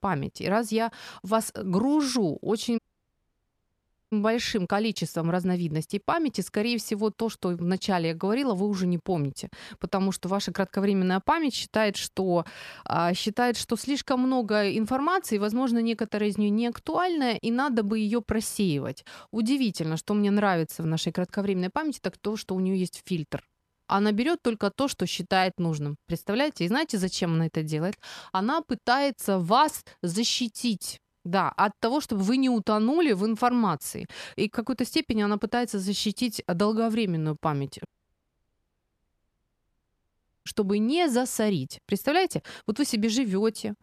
И раз я вас гружу очень большим количеством разновидностей памяти, скорее всего, то, что вначале я говорила, вы уже не помните. Потому что ваша кратковременная память считает, что, считает, что слишком много информации возможно, некоторая из нее не актуальная, и надо бы ее просеивать. Удивительно, что мне нравится в нашей кратковременной памяти, так то, что у нее есть фильтр. Она берет только то, что считает нужным. Представляете? И знаете, зачем она это делает? Она пытается вас защитить. Да, от того, чтобы вы не утонули в информации. И в какой-то степени она пытается защитить долговременную память, чтобы не засорить. Представляете, вот вы себе живете